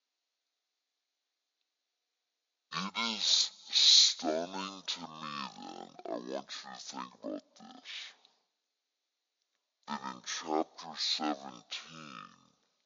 It is stunning to me then. I want you to think about this that in chapter 17,